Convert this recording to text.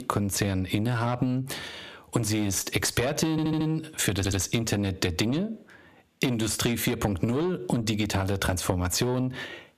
innehaben und sie ist Expertin für das Internet der Dinge, Industrie 4.0 und digitale Transformation.